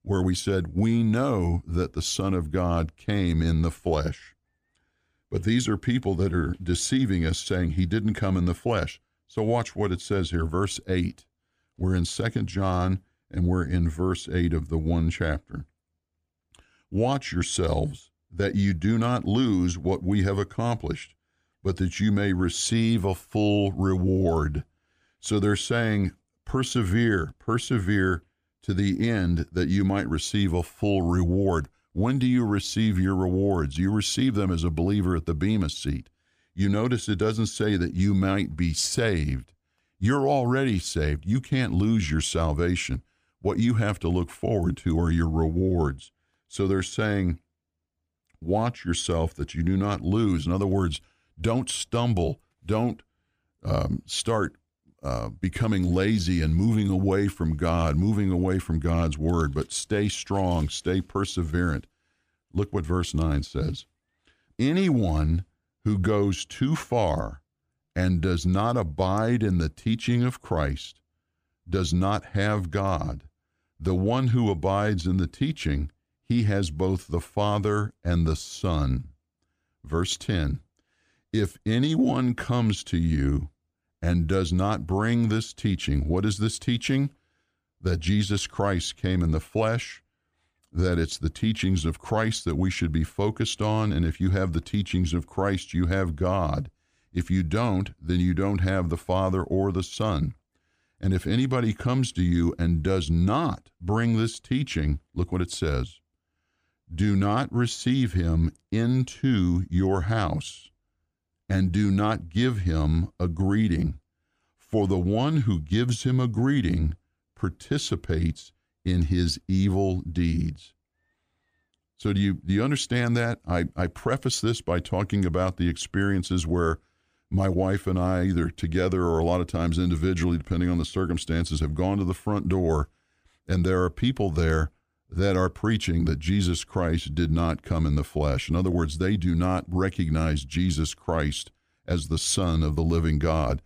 where we said, We know that the Son of God came in the flesh. But these are people that are deceiving us, saying he didn't come in the flesh. So watch what it says here. Verse 8, we're in Second John. And we're in verse 8 of the one chapter. Watch yourselves that you do not lose what we have accomplished, but that you may receive a full reward. So they're saying, persevere, persevere to the end that you might receive a full reward. When do you receive your rewards? You receive them as a believer at the Bema seat. You notice it doesn't say that you might be saved, you're already saved. You can't lose your salvation. What you have to look forward to are your rewards. So they're saying, watch yourself that you do not lose. In other words, don't stumble. Don't um, start uh, becoming lazy and moving away from God, moving away from God's word, but stay strong, stay perseverant. Look what verse 9 says Anyone who goes too far and does not abide in the teaching of Christ does not have God. The one who abides in the teaching, he has both the Father and the Son. Verse 10 If anyone comes to you and does not bring this teaching, what is this teaching? That Jesus Christ came in the flesh, that it's the teachings of Christ that we should be focused on, and if you have the teachings of Christ, you have God. If you don't, then you don't have the Father or the Son. And if anybody comes to you and does not bring this teaching, look what it says: do not receive him into your house, and do not give him a greeting. For the one who gives him a greeting participates in his evil deeds. So do you do you understand that? I, I preface this by talking about the experiences where. My wife and I, either together or a lot of times individually, depending on the circumstances, have gone to the front door, and there are people there that are preaching that Jesus Christ did not come in the flesh. In other words, they do not recognize Jesus Christ as the Son of the living God.